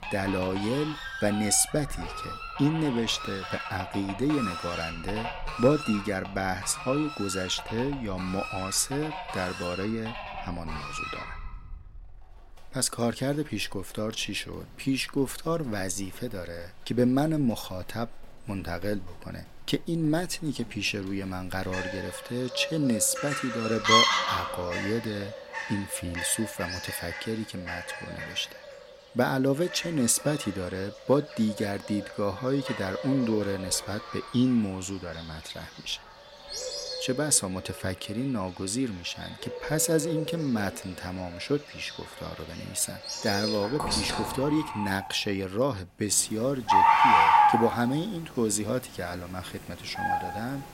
دلایل و نسبتی که این نوشته به عقیده نگارنده با دیگر بحث‌های گذشته یا معاصر درباره همان موضوع داره. پس کارکرد پیشگفتار چی شد؟ پیشگفتار وظیفه داره که به من مخاطب منتقل بکنه که این متنی که پیش روی من قرار گرفته چه نسبتی داره با عقاید این فیلسوف و متفکری که متن رو نوشته. و علاوه چه نسبتی داره با دیگر دیدگاه هایی که در اون دوره نسبت به این موضوع داره مطرح میشه. چه بسا متفکرین ناگزیر میشن که پس از اینکه متن تمام شد پیشگفتار رو بنویسن در واقع پیشگفتار یک نقشه راه بسیار جدیه که با همه این توضیحاتی که الان من خدمت شما دادم